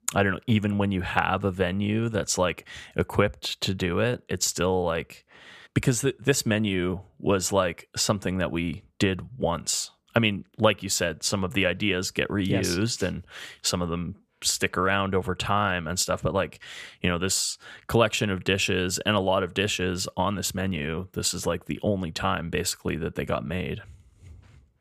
I don't know, even when you have a venue that's like equipped to do it, it's still like, because th- this menu was like something that we did once i mean like you said some of the ideas get reused yes. and some of them stick around over time and stuff but like you know this collection of dishes and a lot of dishes on this menu this is like the only time basically that they got made